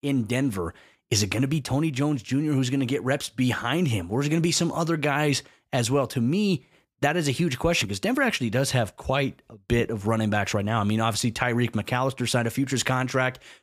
in Denver. Is it going to be Tony Jones Jr. who's going to get reps behind him? Or is it going to be some other guys as well? To me. That is a huge question because Denver actually does have quite a bit of running backs right now. I mean, obviously Tyreek McAllister signed a futures contract.